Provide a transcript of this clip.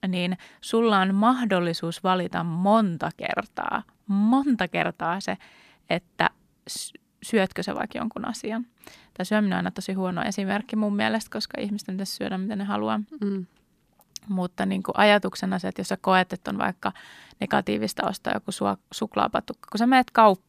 niin sulla on mahdollisuus valita monta kertaa, monta kertaa se, että syötkö se vaikka jonkun asian. Tämä syöminen on aina tosi huono esimerkki mun mielestä, koska ihmiset ei syödä, mitä ne haluaa. Mm. Mutta niin kuin ajatuksena se, että jos sä koet, että on vaikka negatiivista ostaa joku suklaapatukka. Kun sä menet